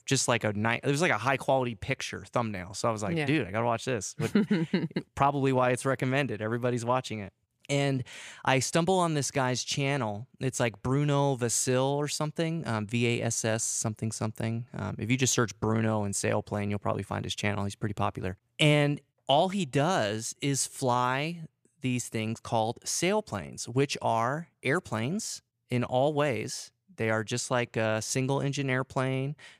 just like a night, it was like a high quality picture thumbnail. So I was like, yeah. dude, I gotta watch this. Probably why it's recommended. Everybody's watching it. And I stumble on this guy's channel. It's like Bruno Vassil or something, um, V A S S something something. Um, if you just search Bruno and sailplane, you'll probably find his channel. He's pretty popular. And all he does is fly these things called sailplanes, which are airplanes in all ways they are just like a single engine airplane